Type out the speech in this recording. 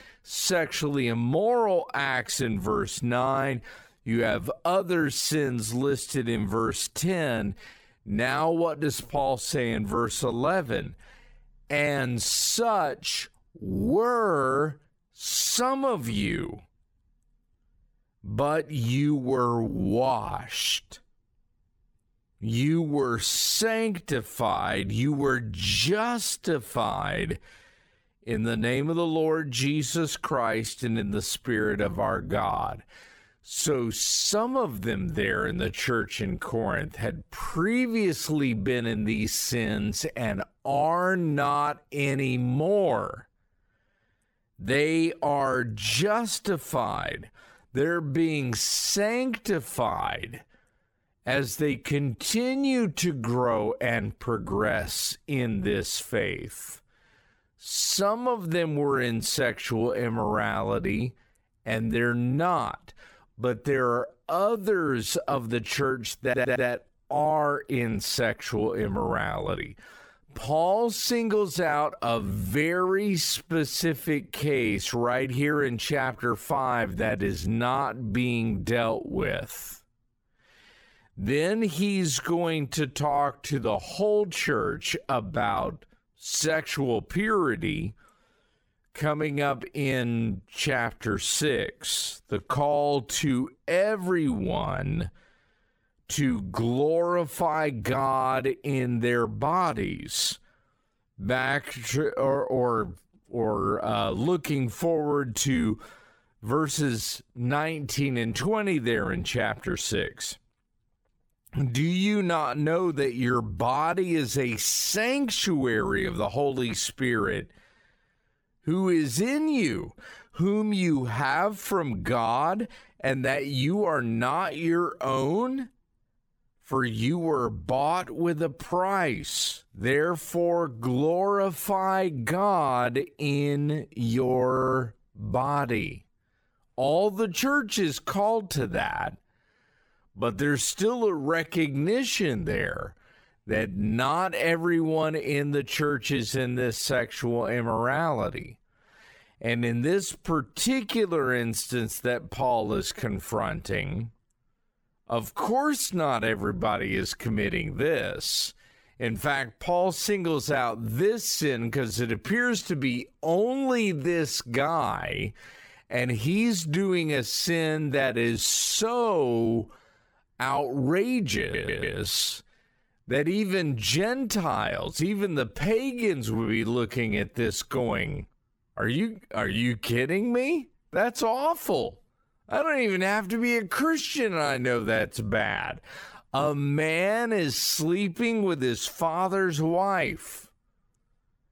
sexually immoral acts in verse 9. You have other sins listed in verse 10. Now, what does Paul say in verse 11? And such were some of you. But you were washed. You were sanctified. You were justified in the name of the Lord Jesus Christ and in the Spirit of our God. So some of them there in the church in Corinth had previously been in these sins and are not anymore. They are justified. They're being sanctified as they continue to grow and progress in this faith. Some of them were in sexual immorality. And they're not, but there are others of the church that are in sexual immorality. Paul singles out a very specific case right here in chapter 5 that is not being dealt with. Then he's going to talk to the whole church about sexual purity coming up in chapter 6, the call to everyone to glorify God in their bodies, Back to, or, or, or uh, looking forward to verses 19 and 20 there in chapter 6. Do you not know that your body is a sanctuary of the Holy Spirit, who is in you, whom you have from God, and that you are not your own? For you were bought with a price. Therefore, glorify God in your body. All the church is called to that, but there's still a recognition there that not everyone in the church is in this sexual immorality. And in this particular instance that Paul is confronting, of course, not everybody is committing this. In fact, Paul singles out this sin because it appears to be only this guy, and he's doing a sin that is so outrageous that even Gentiles, even the pagans would be looking at this going, are you are you kidding me?" That's awful. I don't even have to be a Christian. I know that's bad. A man is sleeping with his father's wife.